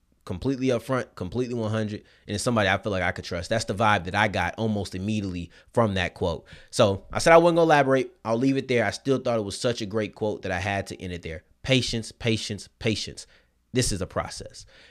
completely upfront, completely one hundred, and it's somebody I feel like I could trust. That's the vibe that I got almost immediately from that quote. So I said I wouldn't go elaborate. I'll leave it there. I still thought it was such a great quote that I had to end it there. Patience, patience, patience. This is a process.